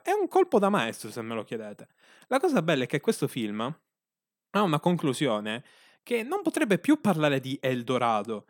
è un colpo da maestro, se me lo chiedete. La cosa bella è che questo film ha una conclusione che non potrebbe più parlare di Eldorado.